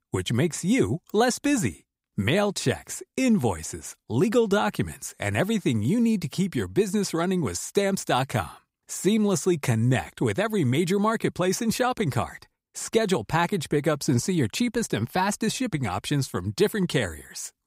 which makes you less busy. Mail checks, invoices, legal documents, and everything you need to keep your business running with Stamps.com seamlessly connect with every major marketplace and shopping cart. Schedule package pickups and see your cheapest and fastest shipping options from different carriers